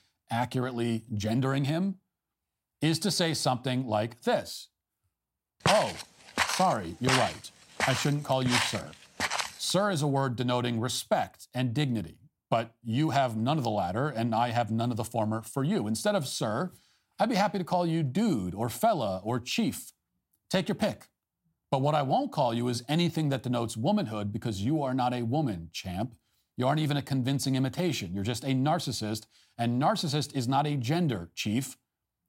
accurately gendering him, is to say something like this Oh, sorry, you're right. I shouldn't call you sir. Sir is a word denoting respect and dignity, but you have none of the latter, and I have none of the former for you. Instead of sir, I'd be happy to call you dude or fella or chief. Take your pick. But what I won't call you is anything that denotes womanhood because you are not a woman, champ. You aren't even a convincing imitation. You're just a narcissist, and narcissist is not a gender, chief.